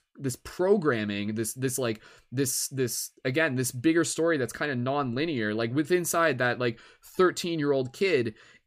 this programming this this like this this again this bigger story that's kind of nonlinear like with inside that like 13 year old kid